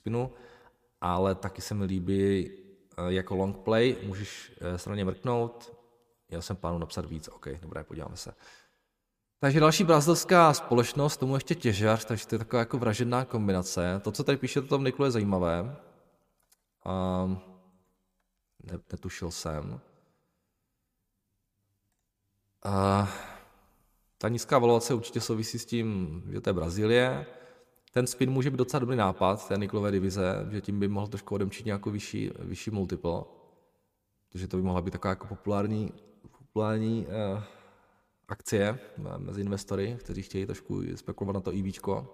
ale taky se mi líbí jako Long Play, můžeš se na ně mrknout. Já jsem plánu napsat víc, OK, dobré, podíváme se. Takže další brazilská společnost, tomu ještě těžař, takže to je taková jako vražedná kombinace, to co tady píše to v Niklu je zajímavé uh, Netušil jsem uh, Ta nízká valuace určitě souvisí s tím, že to je Brazílie Ten spin může být docela dobrý nápad té Niklové divize, že tím by mohl trošku odemčit nějakou vyšší, vyšší multiple Takže to by mohla být taková jako populární, populární uh akcie mezi investory, kteří chtějí trošku spekulovat na to EVčko. Uh,